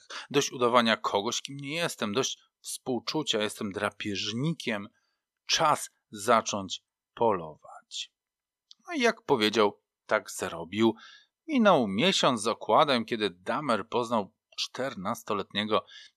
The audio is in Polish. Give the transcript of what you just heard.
dość udawania kogoś, kim nie jestem, dość współczucia, jestem drapieżnikiem, czas zacząć polować. I jak powiedział, tak zrobił. Minął miesiąc z okładem, kiedy Damer poznał 14-letniego